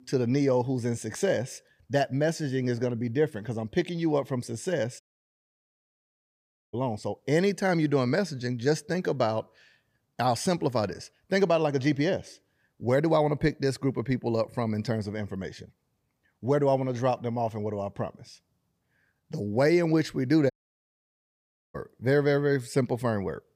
to the Neo who's in success? That messaging is gonna be different because I'm picking you up from success you along. So anytime you're doing messaging, just think about, I'll simplify this. Think about it like a GPS. Where do I wanna pick this group of people up from in terms of information? Where do I wanna drop them off and what do I promise? the way in which we do that framework very very very simple framework